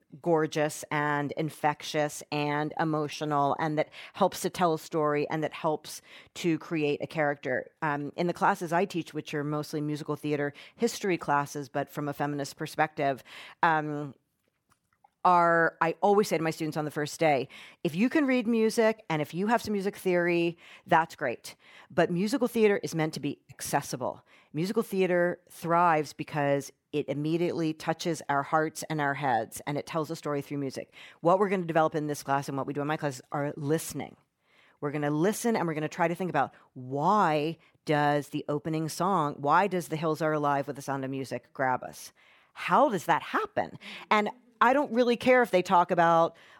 gorgeous and infectious and emotional and that helps to tell a story and that helps to create a character um, in the classes i teach which are mostly musical theater history classes but from a feminist perspective um, are i always say to my students on the first day if you can read music and if you have some music theory that's great but musical theater is meant to be accessible Musical theater thrives because it immediately touches our hearts and our heads, and it tells a story through music. What we're going to develop in this class and what we do in my class are listening. We're going to listen and we're going to try to think about why does the opening song, why does the hills are alive with the sound of music, grab us? How does that happen? And I don't really care if they talk about